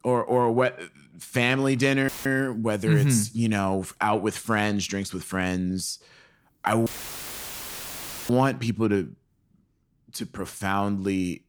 or or what family dinner, whether mm-hmm. it's you know out with friends, drinks with friends. I want people to to profoundly.